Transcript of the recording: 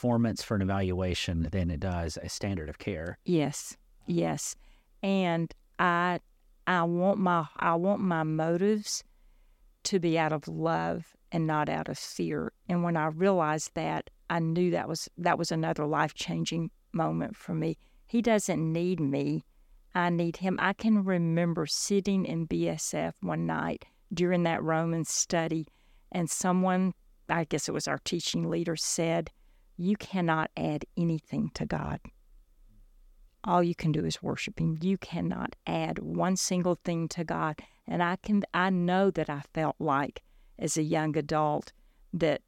for an evaluation than it does a standard of care yes yes and i i want my i want my motives to be out of love and not out of fear and when i realized that i knew that was that was another life changing moment for me he doesn't need me i need him i can remember sitting in bsf one night during that roman study and someone i guess it was our teaching leader said you cannot add anything to god all you can do is worship him you cannot add one single thing to god and i can. i know that i felt like as a young adult that